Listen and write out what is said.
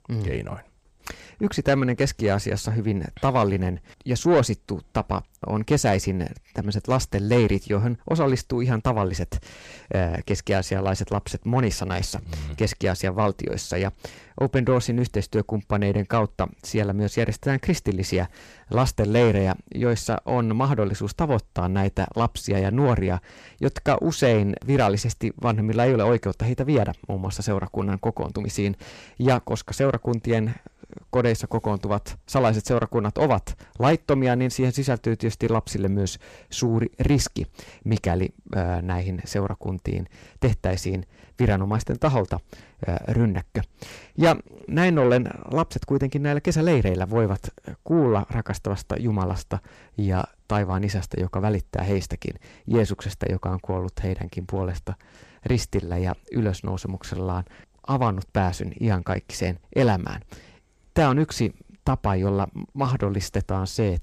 mm. keinoin. Yksi tämmöinen keskiasiassa hyvin tavallinen ja suosittu tapa on kesäisin tämmöiset lasten leirit, joihin osallistuu ihan tavalliset keski lapset monissa näissä mm. keski valtioissa. Ja Open Doorsin yhteistyökumppaneiden kautta siellä myös järjestetään kristillisiä lastenleirejä, joissa on mahdollisuus tavoittaa näitä lapsia ja nuoria, jotka usein virallisesti vanhemmilla ei ole oikeutta heitä viedä muun muassa seurakunnan kokoontumisiin. Ja koska seurakuntien kodeissa kokoontuvat salaiset seurakunnat ovat laittomia, niin siihen sisältyy tietysti lapsille myös suuri riski, mikäli näihin seurakuntiin tehtäisiin viranomaisten taholta. Rynnäkkö. Ja näin ollen lapset kuitenkin näillä kesäleireillä voivat kuulla rakastavasta Jumalasta ja taivaan Isästä, joka välittää heistäkin, Jeesuksesta, joka on kuollut heidänkin puolesta ristillä ja ylösnousemuksellaan avannut pääsyn ihan kaikkiseen elämään. Tämä on yksi tapa, jolla mahdollistetaan se,